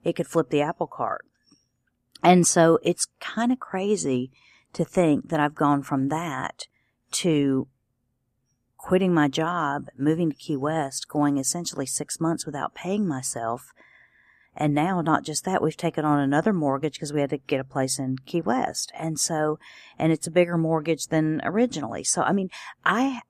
it could flip the apple cart. And so it's kind of crazy to think that I've gone from that to quitting my job, moving to Key West, going essentially six months without paying myself. And now, not just that, we've taken on another mortgage because we had to get a place in Key West, and so, and it's a bigger mortgage than originally. So, I mean, I,